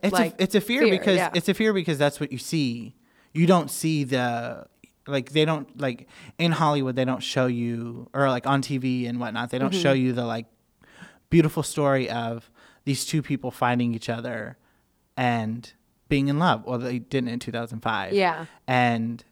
It's a it's a fear fear, because it's a fear because that's what you see. You don't see the like they don't like in Hollywood. They don't show you or like on TV and whatnot. They don't Mm -hmm. show you the like beautiful story of. These two people finding each other and being in love. Well, they didn't in 2005. Yeah. And